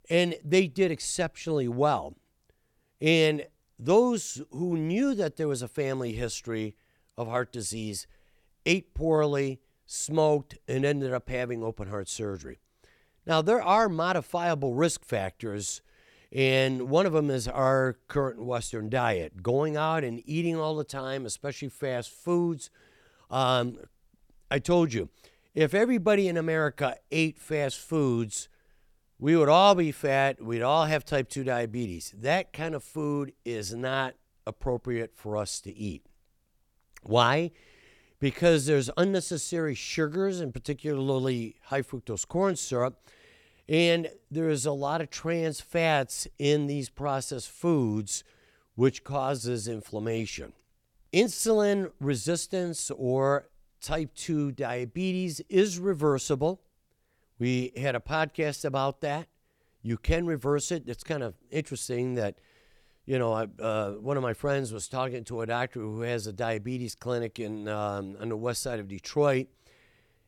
and they did exceptionally well. And those who knew that there was a family history of heart disease ate poorly, smoked, and ended up having open heart surgery. Now, there are modifiable risk factors and one of them is our current western diet going out and eating all the time especially fast foods um, i told you if everybody in america ate fast foods we would all be fat we'd all have type 2 diabetes that kind of food is not appropriate for us to eat why because there's unnecessary sugars and particularly high fructose corn syrup and there's a lot of trans fats in these processed foods, which causes inflammation. insulin resistance or type 2 diabetes is reversible. we had a podcast about that. you can reverse it. it's kind of interesting that, you know, uh, one of my friends was talking to a doctor who has a diabetes clinic in, um, on the west side of detroit,